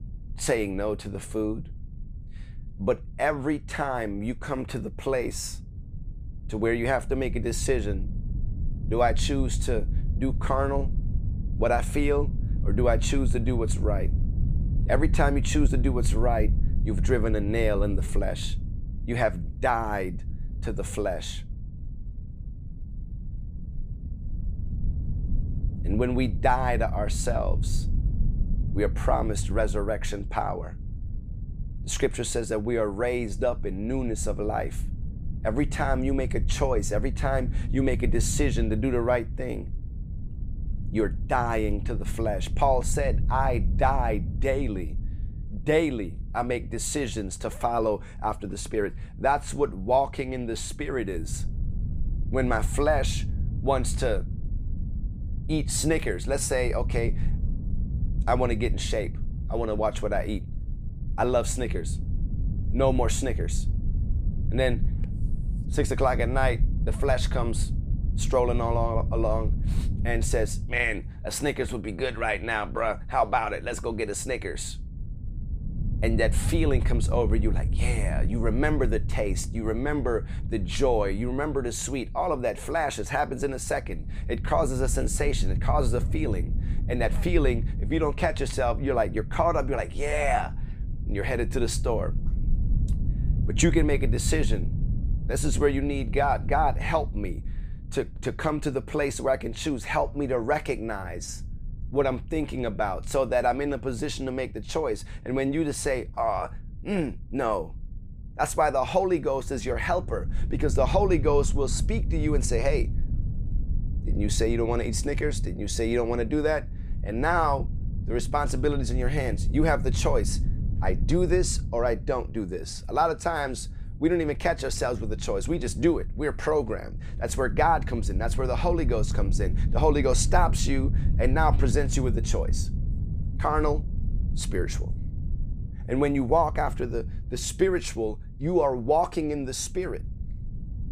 saying no to the food but every time you come to the place to where you have to make a decision. Do I choose to do carnal, what I feel, or do I choose to do what's right? Every time you choose to do what's right, you've driven a nail in the flesh. You have died to the flesh. And when we die to ourselves, we are promised resurrection power. The scripture says that we are raised up in newness of life. Every time you make a choice, every time you make a decision to do the right thing, you're dying to the flesh. Paul said, I die daily. Daily, I make decisions to follow after the Spirit. That's what walking in the Spirit is. When my flesh wants to eat Snickers, let's say, okay, I wanna get in shape. I wanna watch what I eat. I love Snickers. No more Snickers. And then, Six o'clock at night, the flesh comes strolling all along and says, Man, a Snickers would be good right now, bruh. How about it? Let's go get a Snickers. And that feeling comes over you, like, yeah, you remember the taste. You remember the joy. You remember the sweet. All of that flashes happens in a second. It causes a sensation. It causes a feeling. And that feeling, if you don't catch yourself, you're like, you're caught up. You're like, yeah. And you're headed to the store. But you can make a decision. This is where you need God. God, help me to, to come to the place where I can choose. Help me to recognize what I'm thinking about so that I'm in a position to make the choice. And when you just say, Ah, oh, mm, no. That's why the Holy Ghost is your helper because the Holy Ghost will speak to you and say, hey, didn't you say you don't want to eat Snickers? Didn't you say you don't want to do that? And now the responsibility is in your hands. You have the choice. I do this or I don't do this. A lot of times, we don't even catch ourselves with the choice we just do it we're programmed that's where god comes in that's where the holy ghost comes in the holy ghost stops you and now presents you with a choice carnal spiritual and when you walk after the, the spiritual you are walking in the spirit